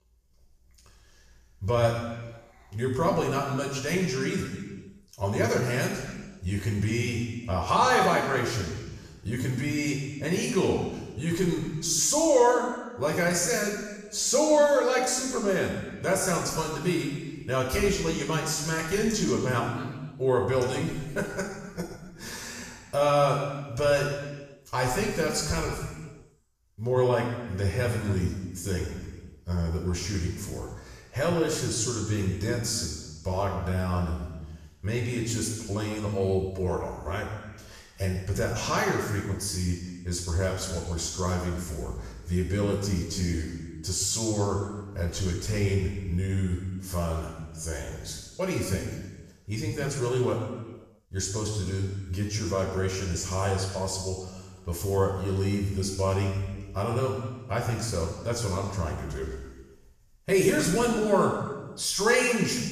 but you're probably not in much danger either. On the other hand, you can be. A high vibration. You can be an eagle. You can soar, like I said, soar like Superman. That sounds fun to me. Now, occasionally you might smack into a mountain or a building. uh, but I think that's kind of more like the heavenly thing uh, that we're shooting for. Hellish is sort of being dense and bogged down, and maybe it's just plain old boredom, right? And, but that higher frequency is perhaps what we're striving for the ability to to soar and to attain new fun things what do you think you think that's really what you're supposed to do get your vibration as high as possible before you leave this body i don't know I think so that's what i'm trying to do hey here's one more strange